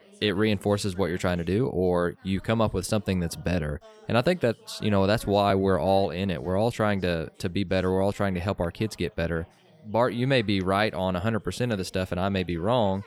it reinforces what you're trying to do or you come up with something that's better and i think that's you know that's why we're all in it we're all trying to, to be better we're all trying to help our kids get better bart you may be right on 100% of the stuff and i may be wrong